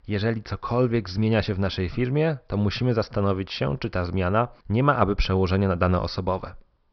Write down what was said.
jeżeli cokolwiek zmienia się w naszej firmie, to musimy zastanowić się, czy ta zmiana nie ma aby przełożenia na dane osobowe.